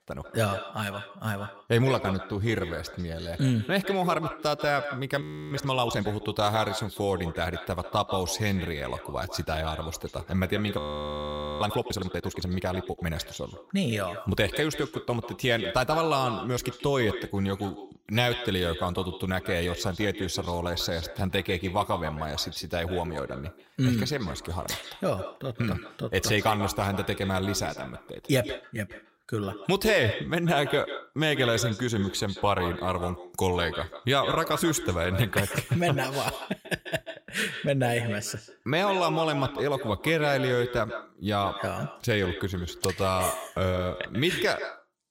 Joo, aivan, aivan. Ei mullakaan nyt hirveästi mieleen. Mm. No ehkä mun harmittaa tämä, mikä mistä me ollaan usein puhuttu, tämä Harrison Fordin tähdittävä tapaus Henry-elokuva, että sitä ei arvosteta. En mä tiedä minkälainen floppi se oli, mutta ei tuskin sen mikään lippumenestys ollut. Niin joo. Mutta ehkä just joku mutta hien... tai tavallaan myöskin toi, että kun joku näyttelijä, joka on totuttu näkee jossain tietyissä rooleissa ja sitten hän tekeekin vakavemman ja sit sitä ei huomioida, niin mm. Ehkä sen myöskin Joo, totta, hmm. totta, Et se ei kannusta häntä tekemään lisää tämmöitteitä. Jep, jep, kyllä. Mutta hei, mennäänkö Meikäläisen kysymyksen pariin arvon kollega ja rakas ystävä ennen kaikkea. Mennään vaan. Mennään ihmeessä. Me ollaan molemmat elokuvakeräilijöitä ja Joo. se ei ollut kysymys. Tuota, mitkä,